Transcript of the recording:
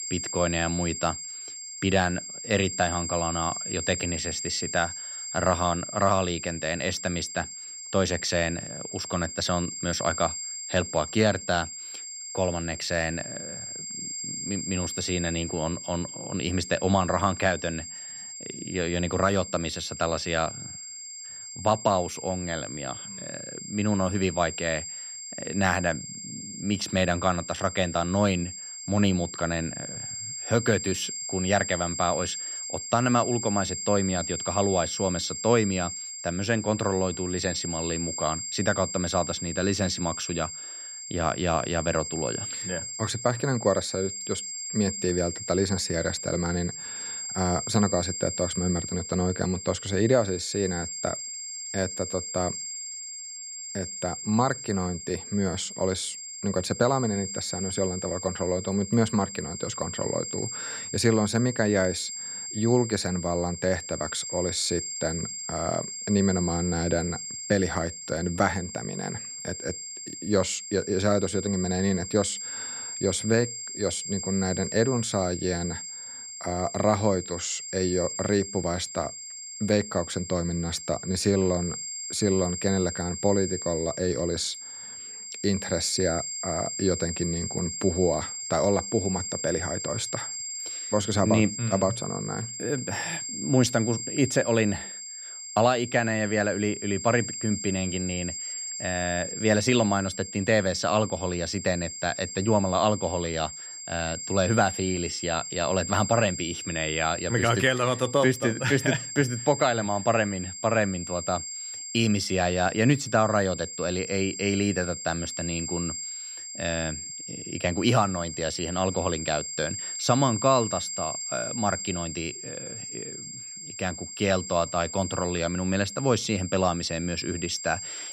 bitcoineja ja muita. Pidän erittäin hankalana jo teknisesti sitä rahaliikenteen estämistä. Toisekseen uskon, että se on myös aika helppoa kiertää. Kolmannekseen minusta siinä on ihmisten oman rahan käytön jo rajoittamisessa tällaisia vapausongelmia. Minun on hyvin vaikea nähdä, miksi meidän kannattaisi rakentaa noin monimutkainen hökötys, kun järkevämpää olisi ottaa nämä ulkomaiset toimijat, jotka haluaisi Suomessa toimia tämmöiseen kontrolloituun lisenssimalliin mukaan. Sitä kautta me saataisiin niitä lisenssimaksuja ja, ja, ja verotuloja. Yeah. Onko se pähkinänkuoressa nyt, jos miettii vielä tätä lisenssijärjestelmää, niin sanokaa sitten, että onko mä ymmärtänyt, että on oikein, mutta olisiko se idea siis siinä, että, että, tota, että markkinointi myös olisi se pelaaminen niin tässä on jos jollain tavalla kontrolloitu, mutta myös markkinointi, jos kontrolloituu. Ja silloin se, mikä jäisi julkisen vallan tehtäväksi, olisi sitten nimenomaan näiden pelihaittojen vähentäminen. Et, et, jos, ja se ajatus jotenkin menee niin, että jos jos, veik- jos niin näiden edunsaajien rahoitus ei ole riippuvaista veikkauksen toiminnasta, niin silloin, silloin kenelläkään poliitikolla ei olisi intressiä äh, jotenkin niin kuin puhua tai olla puhumatta pelihaitoista, voisiko se about, niin, about sanoa näin? Mm, äh, muistan kun itse olin alaikäinen ja vielä yli, yli parikymppinenkin, niin äh, vielä silloin mainostettiin TVssä alkoholia siten, että, että juomalla alkoholia äh, tulee hyvä fiilis ja, ja olet vähän parempi ihminen ja, ja Mikä pystyt, on kielä, no pystyt, pystyt, pystyt, pystyt pokailemaan paremmin, paremmin tuota Ihmisiä ja, ja nyt sitä on rajoitettu, eli ei, ei liitetä tämmöistä niin kuin, e, ikään kuin ihannointia siihen alkoholin käyttöön. Samankaltaista markkinointi e, ikään kuin kieltoa tai kontrollia minun mielestä voisi siihen pelaamiseen myös yhdistää.